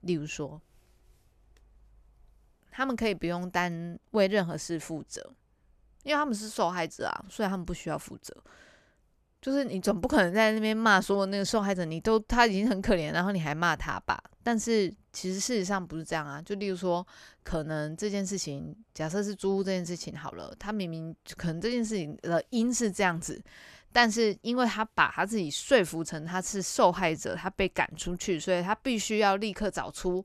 例如说，他们可以不用单为任何事负责。因为他们是受害者啊，所以他们不需要负责。就是你总不可能在那边骂说那个受害者，你都他已经很可怜，然后你还骂他吧？但是其实事实上不是这样啊。就例如说，可能这件事情，假设是租屋这件事情好了，他明明可能这件事情的因是这样子，但是因为他把他自己说服成他是受害者，他被赶出去，所以他必须要立刻找出